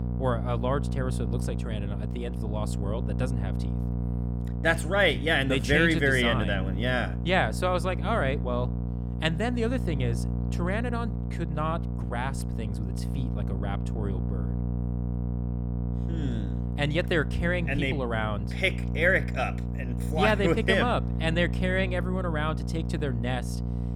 Or a large pterosaur that looks like tyrannodon at the end of the Lost World that doesn't have teeth. That's right. Yeah, and they the, they very, the very, very end of that one. Yeah. Yeah. So I was like, all right, well. And then the other thing is, Tyrannodon could not grasp things with its feet like a raptorial bird. Hmm. And yet they're carrying and people they around. Pick Eric up and him. Yeah, they with pick him them up. And they're carrying everyone around to take to their nest.